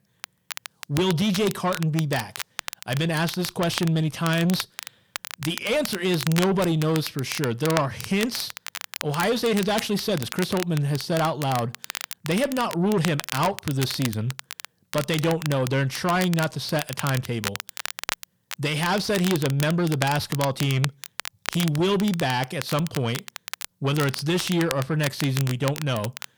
Will DJ Carton be back? I've been asked this question many times. The answer is nobody knows for sure. There are hints. Ohio State has actually said this. Chris Holtman has said out loud they have not ruled him out for this season, but they don't know. They're trying not to set a timetable. They have said he is a member of the basketball team. He will be back at some point, whether it's this year or for next season, we don't know.